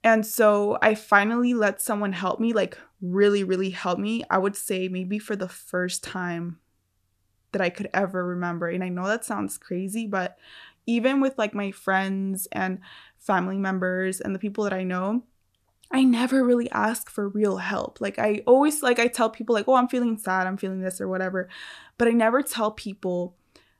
And so I finally let someone help me, like really really helped me I would say maybe for the first time that I could ever remember and I know that sounds crazy but even with like my friends and family members and the people that I know I never really ask for real help like I always like I tell people like oh I'm feeling sad I'm feeling this or whatever but I never tell people